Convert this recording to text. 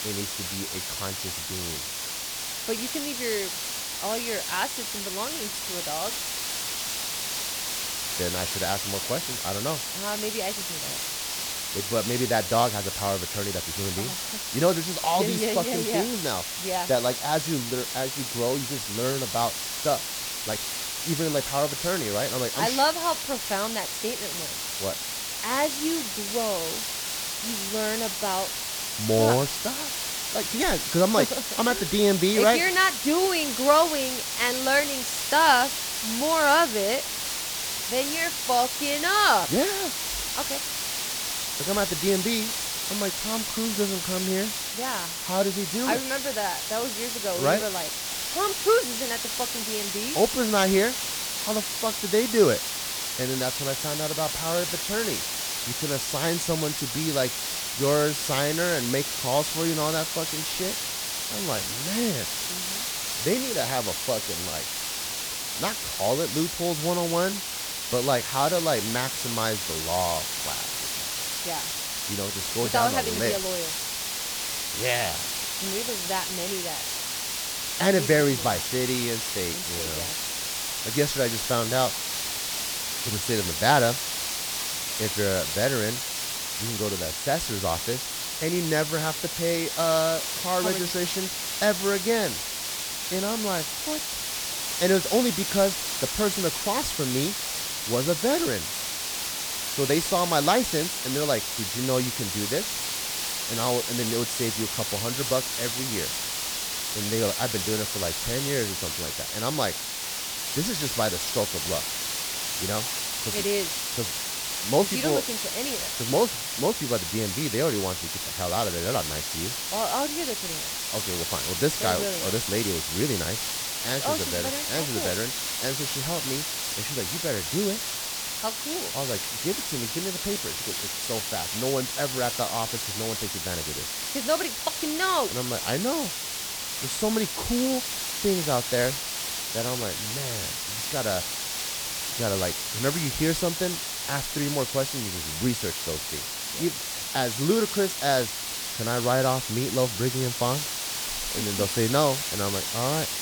it needs to be a conscious being. But you can leave your all your assets and belongings to a dog. Then I should ask more questions. I don't know. Uh, maybe I just made that up. But maybe that dog has a power of attorney. That's a human being. Uh, you know, there's just all yeah, these yeah, fucking yeah, yeah. things now. Yeah. That like as you lear- as you grow, you just learn about stuff. Like even like power of attorney, right? And I'm like I'm sh- I love how profound that statement was. What? As you grow, you learn about stuff. more stuff. Like yeah, because I'm like I'm at the DMV. If right? If you're not doing growing and learning stuff, more of it. Then you're fucking up. Yeah. Okay. Like I'm at the DMV. I'm like Tom Cruise doesn't come here. Yeah. How does he do I it? I remember that. That was years ago. Right? We were like Tom Cruise isn't at the fucking DMV. Oprah's not here. How the fuck did they do it? And then that's when I found out about power of attorney. You can assign someone to be like your signer and make calls for you and all that fucking shit. And I'm like, man, mm-hmm. they need to have a fucking like, not call it loopholes one on one. But like, how to like maximize the law class or something? Yeah, you know, just go Without down the list. Without having to be a lawyer. Yeah. But maybe there's that many that. And it varies by to. city and state. In you state, know. Yeah. like yesterday I just found out in the state of Nevada, if you're a veteran, you can go to the assessor's office and you never have to pay a car, car registration regist- ever again. And I'm like, what? And it was only because the person across from me. Was a veteran, so they saw my license and they're like, "Did you know you can do this?" And I'll, and then it would save you a couple hundred bucks every year. And they're like, "I've been doing it for like ten years or something like that." And I'm like, "This is just by the stroke of luck, you know?" Because it is because most Cause people. you don't look into any of that, because most most people at the DMV they already want you to get the hell out of there. They're not nice to you. Well, out here they're pretty nice. Okay, well, fine. Well, this they're guy really or nice. this lady was really nice. And she's a veteran. And And so she helped me and she's like, you better do it. How cool. I was like, give it to me. Give me the paper. And she goes, It's so fast. No one's ever at the office because no one takes advantage of this. Because nobody fucking knows. And I'm like, I know. There's so many cool things out there that I'm like, man, you just gotta, you gotta like, whenever you hear something, ask three more questions and just research those things. As ludicrous as can I write off meatloaf, brigging and fawn? And then they'll say no, and I'm like, "All right."